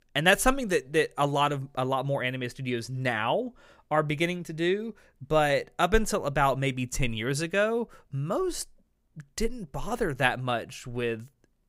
and that's something that, that a lot of a lot more anime studios now are beginning to do. But up until about maybe 10 years ago, most didn't bother that much with uh,